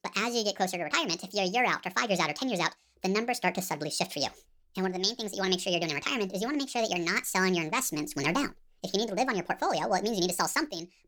but as you get closer to retirement, if you're a year out or five years out or 10 years out, the numbers start to subtly shift for you. And one of the main things that you want to make sure you're doing in retirement is you want to make sure that you're not selling your investments when they're down. If you need to live on your portfolio, well, it means you need to sell something,